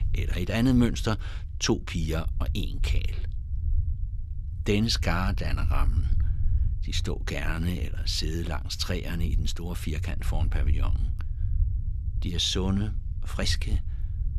eller et andet mønster. To piger og en kale. Den skar danner rammen. De står gerne eller sidder langs træerne i den store firkant foran pavillonen. De er sunde, friske,